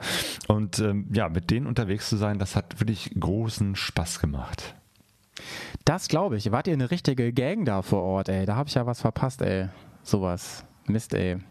und ähm, ja mit denen unterwegs zu sein das hat wirklich großen Spaß gemacht das glaube ich, wart ihr eine richtige Gang da vor Ort, ey? Da habe ich ja was verpasst, ey. Sowas. Mist, ey.